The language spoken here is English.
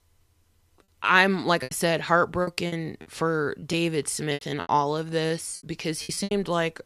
i'm like i said heartbroken for david smith and all of this because he seemed like